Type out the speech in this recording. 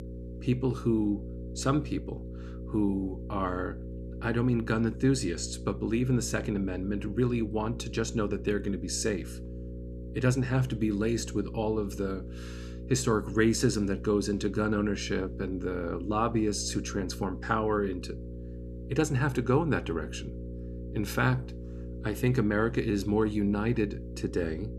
People who, some people who are, I don't mean gun enthusiasts, but believe in the Second Amendment, really want to just know that they're going to be safe. It doesn't have to be laced with all of the historic racism that goes into gun ownership and the lobbyists who transform power into. It doesn't have to go in that direction. In fact, I think America is more united today